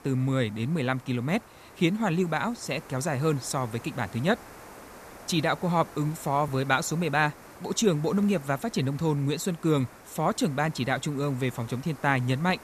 từ 10 đến 15 km, khiến hoàn lưu bão sẽ kéo dài hơn so với kịch bản thứ nhất. Chỉ đạo cuộc họp ứng phó với bão số 13 Bộ trưởng Bộ Nông nghiệp và Phát triển Nông thôn Nguyễn Xuân Cường, Phó trưởng Ban Chỉ đạo Trung ương về phòng chống thiên tai nhấn mạnh,